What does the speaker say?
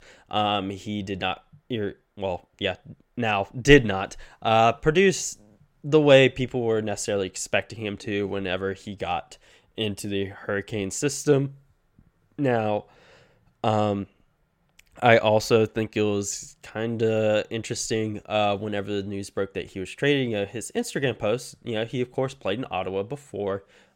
Um, he did not, well, yeah, now did not, uh, produce the way people were necessarily expecting him to whenever he got into the hurricane system. Now, um, I also think it was kind of interesting uh, whenever the news broke that he was trading you know, his Instagram post, You know, he, of course, played in Ottawa before.